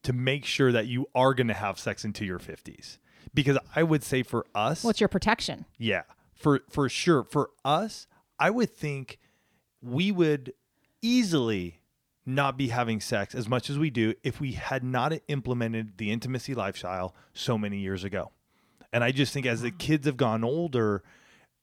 to make sure that you are going to have sex into your fifties, because I would say for us, what's well, your protection? Yeah, for for sure, for us, I would think we would easily. Not be having sex as much as we do if we had not implemented the intimacy lifestyle so many years ago. And I just think as the kids have gone older